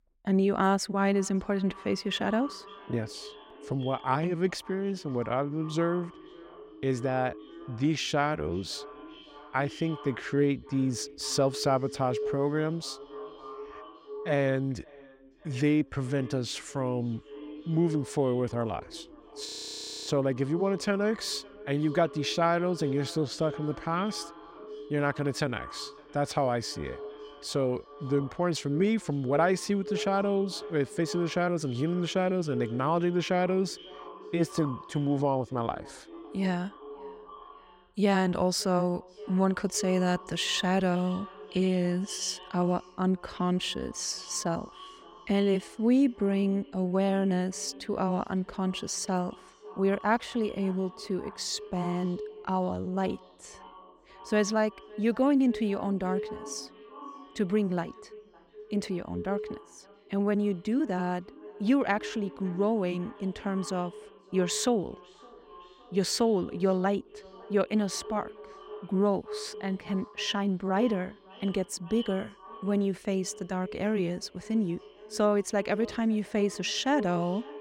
And you ask why it is important to face your shadows? Yes. From what I have experienced and what I've observed, is that these shadows, I think they create these self sabotage programs and they prevent us from moving forward with our lives so like if you want a 10x and you've got these shadows and you're still stuck in the past you're not going to 10x that's how i see it so the importance for me from what i see with the shadows with facing the shadows and healing the shadows and acknowledging the shadows is to, to move on with my life yeah yeah and also one could say that the shadow is our unconscious self and if we bring awareness to our unconscious self we are actually able to expand our light. So it's like you're going into your own darkness to bring light into your own darkness. And when you do that, you're actually growing in terms of your soul. Your soul, your light, your inner spark grows and can shine brighter and gets bigger when you face the dark areas within you. So it's like every time you face a shadow,